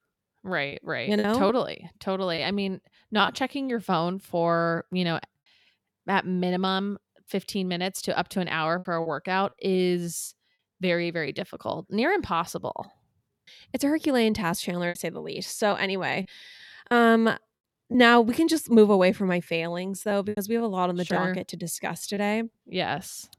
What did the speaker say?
Right, right. You know? Totally. Totally. I mean, not checking your phone for, you know, at minimum fifteen minutes to up to an hour for a workout is very, very difficult. Near impossible. It's a Herculean task Chandler, to say the least. So anyway. Um now we can just move away from my failings though, because we have a lot on the sure. docket to discuss today. Yes.